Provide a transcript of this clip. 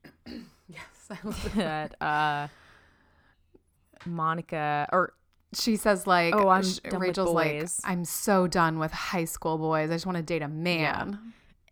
yes, I love it. that uh Monica or she says like oh, I'm she, Rachel's like I'm so done with high school boys. I just wanna date a man. Yeah.